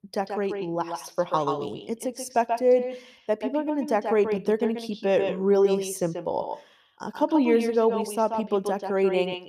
decorate less for Halloween. It's expected that people are going to decorate, but they're going to keep it really simple. A couple years ago, we saw people decorating